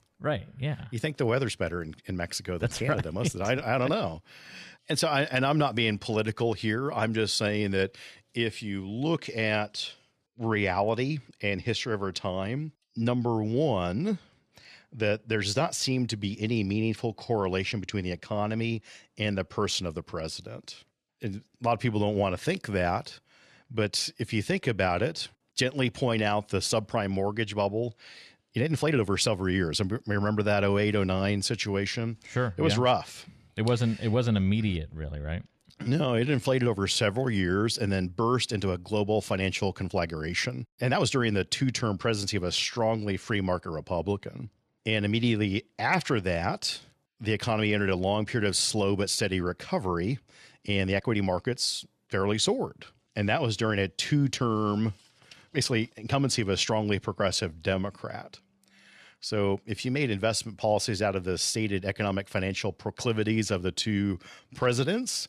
Right. Yeah. You think the weather's better in in Mexico than most of time. I I don't know. And so, and I'm not being political here. I'm just saying that if you look at reality and history over time, number one, that there does not seem to be any meaningful correlation between the economy and the person of the president. And a lot of people don't want to think that. But if you think about it, gently point out the subprime mortgage bubble. It inflated over several years. Remember that 08-09 situation? Sure. It was yeah. rough. It wasn't it wasn't immediate, really, right? No, it inflated over several years and then burst into a global financial conflagration. And that was during the two-term presidency of a strongly free market Republican. And immediately after that, the economy entered a long period of slow but steady recovery, and the equity markets fairly soared. And that was during a two-term basically incumbency of a strongly progressive democrat so if you made investment policies out of the stated economic financial proclivities of the two presidents